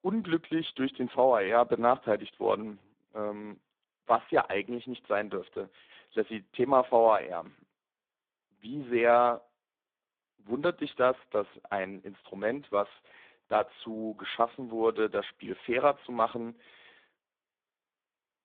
unglücklich durch den VAR benachteiligt worden. Ähm, was ja eigentlich nicht sein dürfte. Lassie, Thema VAR. Wie sehr wundert dich das, dass ein Instrument, was dazu geschaffen wurde, das Spiel fairer zu machen